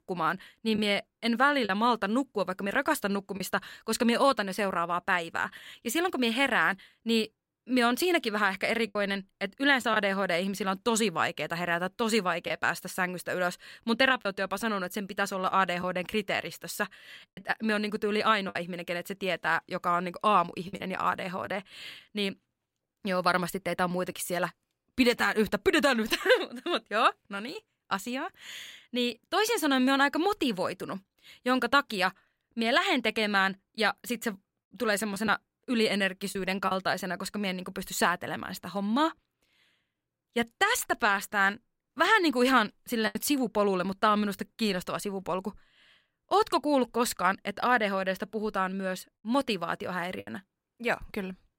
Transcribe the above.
niin mie en välillä malta nukkua, vaikka me rakastan nukkumista, koska me ootan jo seuraavaa päivää. Ja silloin kun me herään, niin me on siinäkin vähän ehkä erikoinen, että yleensä ADHD-ihmisillä on tosi vaikeaa herätä, tosi vaikea päästä sängystä ylös. Mun terapeutti on jopa sanonut, että sen pitäisi olla ADHD-kriteeristössä. Että me on yli ainoa ihminen, kenet se tietää, joka on niinku aamuihminen ja ADHD. Niin joo, varmasti teitä on muitakin siellä. Pidetään yhtä, pidetään yhtä. Mutta joo, no niin, asiaa. Niin toisin sanoen, me on aika motivoitunut, jonka takia me lähden tekemään ja sitten se... Tulee semmoisena ylienergisyyden kaltaisena, koska minä en niinku pysty säätelemään sitä hommaa. Ja tästä päästään vähän niin ihan nyt sivupolulle, mutta tämä on minusta kiinnostava sivupolku. Otko kuullut koskaan, että ADHD:stä puhutaan myös motivaatiohäiriönä? Joo, kyllä.